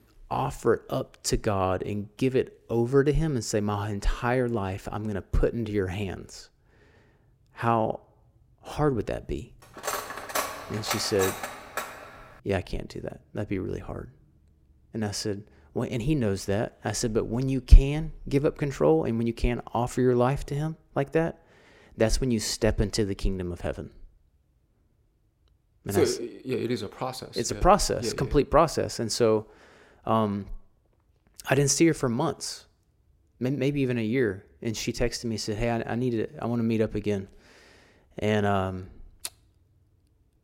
offer it up to God and give it over to Him and say, My entire life I'm going to put into your hands. How hard would that be? And she said, Yeah, I can't do that. That'd be really hard. And I said, when, and he knows that I said but when you can give up control and when you can offer your life to him like that that's when you step into the kingdom of heaven so, said, yeah it is a process it's yeah. a process, yeah, complete yeah. process and so um, I didn't see her for months maybe even a year and she texted me and said hey I, I need it I want to meet up again and um,